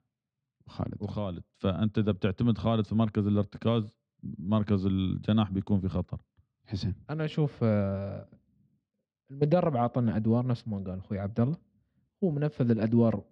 وخالد. وخالد. وخالد فأنت إذا بتعتمد خالد في مركز الارتكاز مركز الجناح بيكون في خطر حسن أنا أشوف المدرب عطنا أدوار نفس ما قال أخوي عبد الله هو منفذ الأدوار